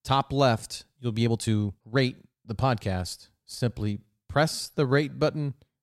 Top left, you'll be able to rate the podcast. Simply press the rate button,